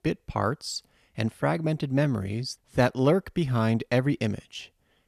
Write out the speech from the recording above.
bit parts, and fragmented memories that lurk behind every image,